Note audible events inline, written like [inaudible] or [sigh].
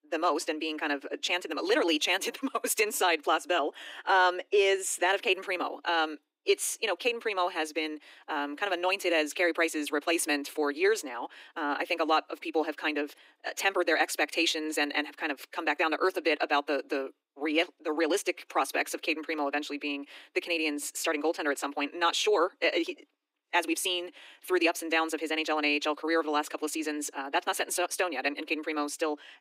the most and being kind of chanted the most, literally chanted the most [laughs] inside Place Bell, um, is that of Caden Primo. Um, it's you know Caden Primo has been um, kind of anointed as Carey Price's replacement for years now. Uh, I think a lot of people have kind of tempered their expectations and, and have kind of come back down to earth a bit about the the real, the realistic prospects of Caden Primo eventually being the Canadians starting goaltender at some point not sure he, as we've seen through the ups and downs of his NHL and AHL career over the last couple of seasons uh, that's not set in stone yet and and Caden Primo still